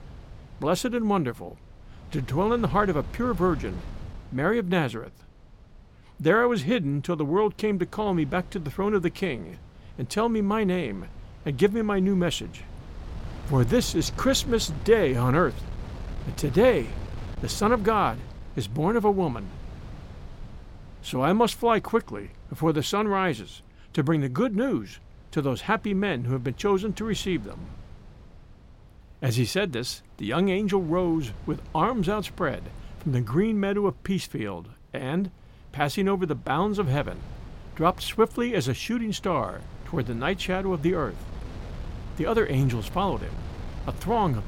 blessed and wonderful to dwell in the heart of a pure virgin mary of nazareth there i was hidden till the world came to call me back to the throne of the king and tell me my name and give me my new message for this is christmas day on earth and today the son of god is born of a woman so i must fly quickly before the sun rises to bring the good news to those happy men who have been chosen to receive them as he said this, the young angel rose with arms outspread from the green meadow of Peacefield and, passing over the bounds of heaven, dropped swiftly as a shooting star toward the night shadow of the earth. The other angels followed him, a throng of